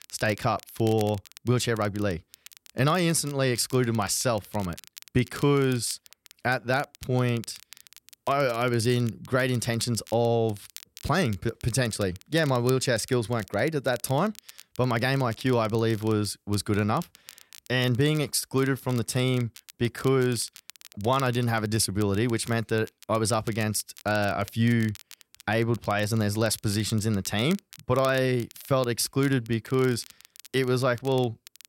state cup for wheelchair rugby league, and I instantly excluded myself from it because at that point, I, I was in great intentions of playing potentially. Yeah, my wheelchair skills weren't great at that time, but my game IQ, I believe, was was good enough, and being excluded from the team because one, I didn't have a disability, which meant that I was up against uh, a few abled players and there's less positions in the team. But I felt excluded because it was like, well,